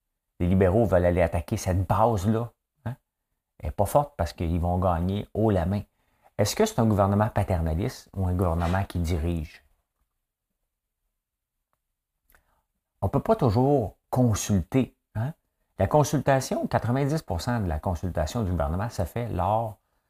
Les libéraux veulent aller attaquer cette base-là. Hein? Elle n'est pas forte parce qu'ils vont gagner haut la main. Est-ce que c'est un gouvernement paternaliste ou un gouvernement qui dirige? On ne peut pas toujours consulter. La consultation, 90 de la consultation du gouvernement, ça fait lors